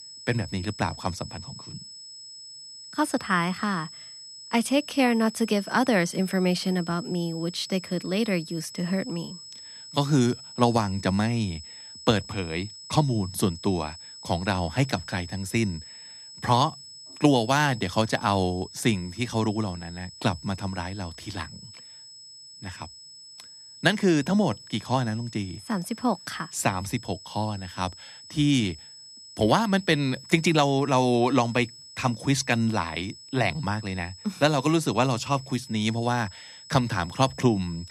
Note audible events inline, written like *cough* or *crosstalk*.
เป็นแบบนี้หรือเปล่าความสัมพันธ์ของคุณข้อสุดท้ายค่ะ I take care not to give others information about me which they could later use to hurt me ก็คือระวังจะไม่เปิดเผยข้อมูลส่วนตัวของเราให้กับใครทั้งสิ้นเพราะกลัวว่าเดี๋ยวเขาจะเอาสิ่งที่เขารู้เรานั้นกลับมาทำร้ายเราทีหลัง *laughs* นะครับนั่นคือทั้งหมดกี่ข้อนะลุงจีสามสิบหกค่ะสามสิบหกข้อนะครับที่ผมว่ามันเป็นจริงๆเราเราลองไปทำควิสกันหลายแหล่งมากเลยนะยแล้วเราก็รู้สึกว่าเราชอบควิสนี้เพราะว่าคําถามครอบคลุม